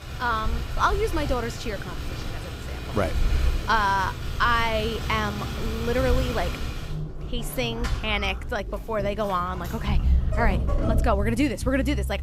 Um I'll use my daughter's cheer competition as an example. Right. Uh I am literally like pacing, panicked like before they go on like okay, all right, let's go. We're going to do this. We're going to do this.